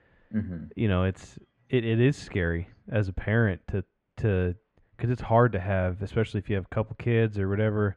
you know it's it, it is scary as a parent to to because it's hard to have, especially if you have a couple kids or whatever,